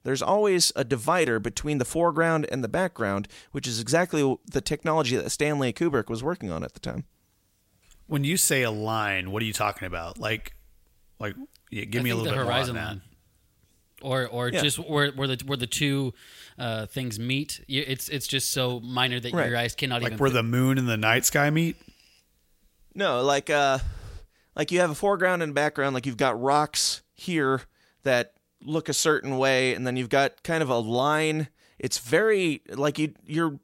There's always a divider between the foreground and the background, which is exactly the technology that Stanley Kubrick was working on at the time. When you say a line, what are you talking about? Like like yeah, give I me a little bit of that, line. or or yeah. just where, where, the, where the two uh, things meet. It's it's just so minor that right. your eyes cannot like even... like where do- the moon and the night sky meet. No, like uh, like you have a foreground and background. Like you've got rocks here that look a certain way, and then you've got kind of a line. It's very like you your